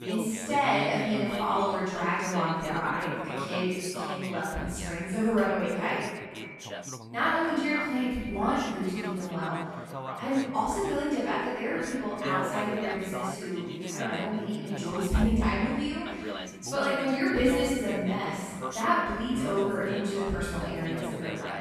Instead of being a follower dragged along for the ride, like a kid who gets tangled up in the strings of a runaway kite, not only do your clients want you to lead them well, I'm also willing to bet that there are people outside of your business who, I don't know, maybe enjoy spending time with you. But like when your business is a mess, that bleeds over into the personal areas of your